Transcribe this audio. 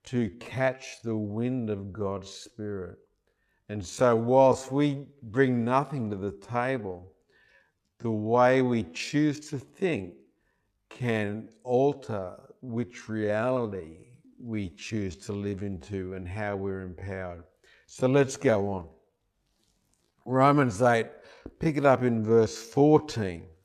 to catch the wind of God's Spirit. And so, whilst we bring nothing to the table, the way we choose to think can alter which reality we choose to live into and how we're empowered. So, let's go on. Romans 8, pick it up in verse 14.